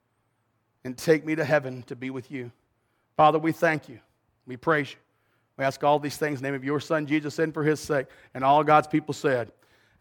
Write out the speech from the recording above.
and take me to heaven to be with you. Father, we thank you. We praise you. We ask all these things in the name of your son Jesus and for his sake. And all God's people said,